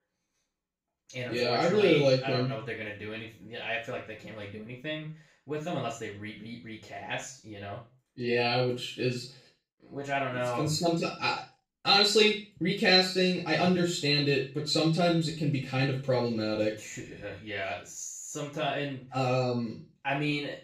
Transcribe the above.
and yeah I really like I don't him. know what they're gonna do anything yeah I feel like they can't really do anything. With them unless they re- re- recast you know yeah which is which i don't know sometimes consumpti- honestly recasting i understand it but sometimes it can be kind of problematic yeah sometimes um I mean